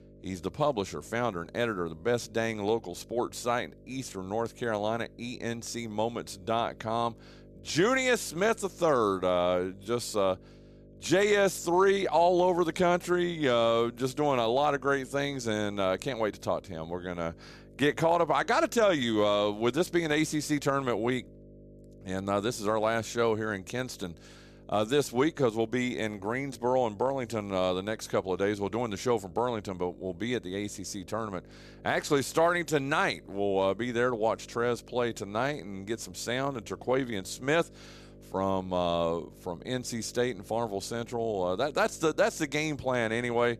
He's the publisher, founder, and editor of the best dang local sports site in Eastern North Carolina, encmoments.com. Junius Smith III, uh, just uh, JS3 all over the country, uh, just doing a lot of great things, and uh, can't wait to talk to him. We're going to get caught up. I got to tell you, uh, with this being ACC tournament week, and uh, this is our last show here in Kinston. Uh, this week because we'll be in Greensboro and Burlington uh, the next couple of days we'll doing the show from Burlington but we'll be at the ACC tournament actually starting tonight we'll uh, be there to watch Trez play tonight and get some sound and Terquavian Smith from uh, from NC State and Farmville Central uh, that, that's the that's the game plan anyway